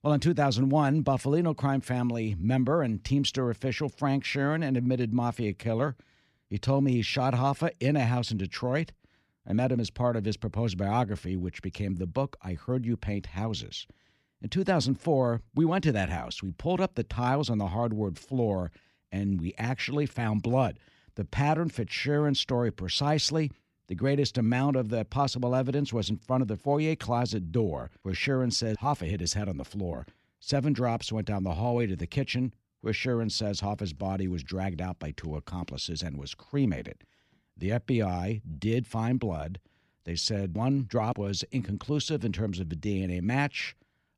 Well, in 2001, Buffalino crime family member and Teamster official Frank Sharon, an admitted mafia killer, he told me he shot Hoffa in a house in Detroit. I met him as part of his proposed biography, which became the book I Heard You Paint Houses. In 2004, we went to that house. We pulled up the tiles on the hardwood floor, and we actually found blood. The pattern fits Sheeran's story precisely. The greatest amount of the possible evidence was in front of the foyer closet door, where Sheeran says Hoffa hit his head on the floor. Seven drops went down the hallway to the kitchen, where Sheeran says Hoffa's body was dragged out by two accomplices and was cremated. The FBI did find blood. They said one drop was inconclusive in terms of a DNA match.